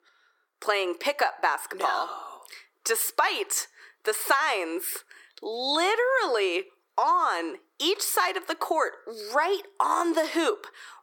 playing pickup basketball no. Despite the signs literally on each side of the court, right on the hoop,